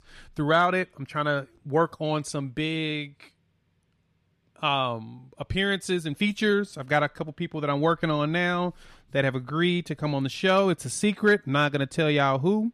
throughout it. I'm trying to work on some big. Um, appearances and features. I've got a couple people that I'm working on now that have agreed to come on the show. It's a secret. I'm not gonna tell y'all who.